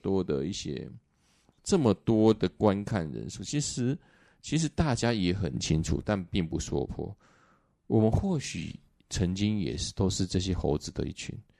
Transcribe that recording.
多的一些？这么多的观看人数，其实其实大家也很清楚，但并不说破。我们或许曾经也是都是这些猴子的一群